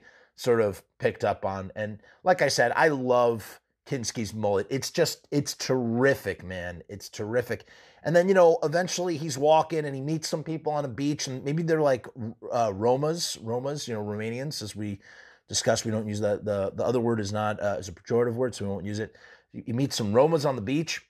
Sort of picked up on. And like I said, I love Kinsky's mullet. It's just, it's terrific, man. It's terrific. And then, you know, eventually he's walking and he meets some people on a beach and maybe they're like uh, Romas, Romas, you know, Romanians, as we discussed. We don't use that. The, the other word is not, uh, is a pejorative word, so we won't use it. He meets some Romas on the beach